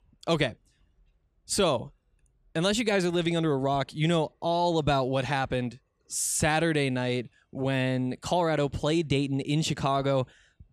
Okay. So, unless you guys are living under a rock, you know all about what happened Saturday night when Colorado played Dayton in Chicago.